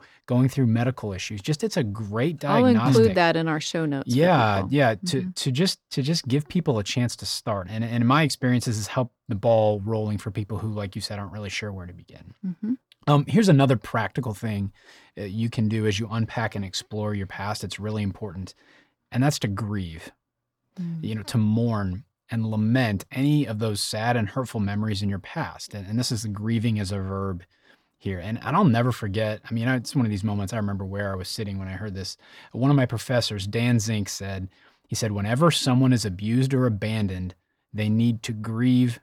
going through medical issues? Just, it's a great diagnostic. I'll include that in our show notes. Yeah, yeah, to mm-hmm. to just to just give people a chance to start. And, and in my experiences, has helped the ball rolling for people who, like you said, aren't really sure where to begin. Mm-hmm. Um, here's another practical thing you can do as you unpack and explore your past. It's really important, and that's to grieve, mm. you know, to mourn. And lament any of those sad and hurtful memories in your past, and, and this is grieving as a verb here. And I'll never forget. I mean, it's one of these moments. I remember where I was sitting when I heard this. One of my professors, Dan Zink, said. He said, "Whenever someone is abused or abandoned, they need to grieve